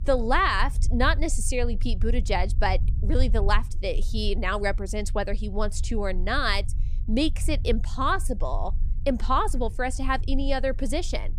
the left, not necessarily Pete Buttigieg but really the left that he now represents whether he wants to or not, makes it impossible impossible for us to have any other position.